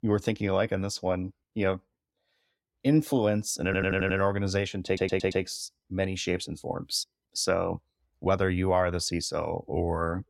you were thinking alike on this one. You know, influence in an organization takes many shapes and forms. So, whether you are the CISO or